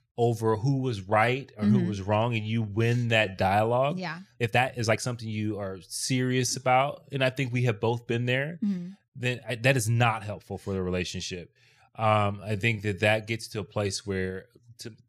over who was right or mm-hmm. who was wrong, and you win that dialogue. Yeah. If that is like something you are serious about, and I think we have both been there, mm-hmm. then I, that is not helpful for the relationship. Um, i think that that gets to a place where to,